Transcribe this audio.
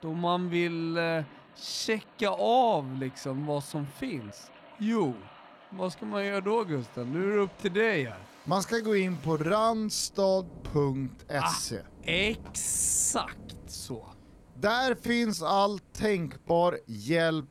och man vill checka av liksom, vad som finns? Jo, vad ska man göra då Gustav? Nu är det upp till dig här. Man ska gå in på randstad.se. Ah, exakt så. Där finns all tänkbar hjälp